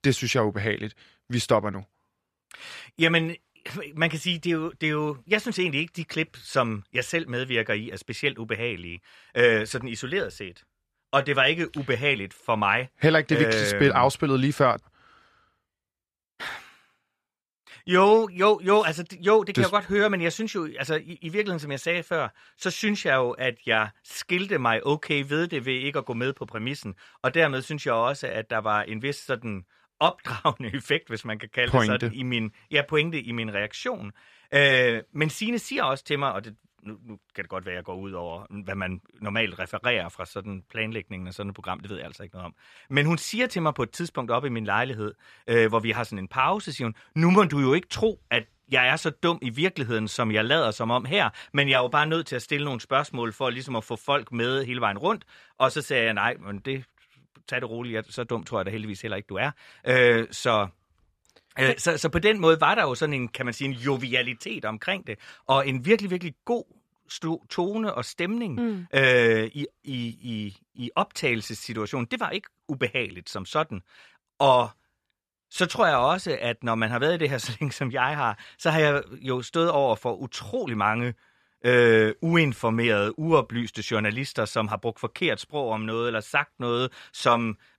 det synes jeg er ubehageligt. Vi stopper nu. Jamen, man kan sige, det er, jo, det er, jo, Jeg synes egentlig ikke, de klip, som jeg selv medvirker i, er specielt ubehagelige. Øh, sådan isoleret set og det var ikke ubehageligt for mig. Heller ikke det vigtigste øh, spil afspillet lige før. Jo jo jo altså jo det kan det... jeg godt høre, men jeg synes jo altså i, i virkeligheden som jeg sagde før, så synes jeg jo at jeg skilte mig okay ved det ved ikke at gå med på præmissen, og dermed synes jeg også at der var en vis sådan opdragende effekt, hvis man kan kalde pointe. det sådan i min ja pointe i min reaktion. Øh, men Sine siger også til mig og det nu kan det godt være, at jeg går ud over, hvad man normalt refererer fra sådan planlægningen og sådan et program. Det ved jeg altså ikke noget om. Men hun siger til mig på et tidspunkt oppe i min lejlighed, øh, hvor vi har sådan en pause, siger hun. Nu må du jo ikke tro, at jeg er så dum i virkeligheden, som jeg lader som om her. Men jeg er jo bare nødt til at stille nogle spørgsmål for ligesom at få folk med hele vejen rundt. Og så siger jeg, nej, men det, tag det roligt. Jeg så dum, tror jeg da heldigvis heller ikke, du er. Øh, så... Så på den måde var der jo sådan en, kan man sige, en jovialitet omkring det, og en virkelig, virkelig god tone og stemning mm. i, i, i, i optagelsessituationen. Det var ikke ubehageligt som sådan. Og så tror jeg også, at når man har været i det her så længe som jeg har, så har jeg jo stået over for utrolig mange. Uh, uinformerede, uoplyste journalister, som har brugt forkert sprog om noget, eller sagt noget, som